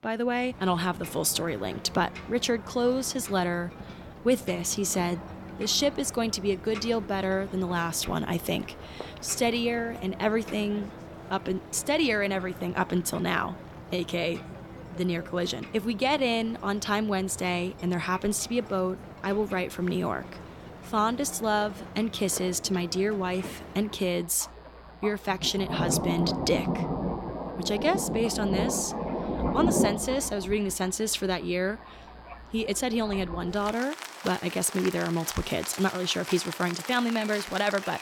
by the way and I'll have the full story linked but Richard closed his letter with this he said the ship is going to be a good deal better than the last one I think steadier and everything up and in- steadier and everything up until now a k the near collision if we get in on time wednesday and there happens to be a boat I will write from new york fondest love and kisses to my dear wife and kids your affectionate husband, Dick, which I guess based on this, on the census, I was reading the census for that year. He, it said he only had one daughter, but I guess maybe there are multiple kids. I'm not really sure if he's referring to family members, whatever, but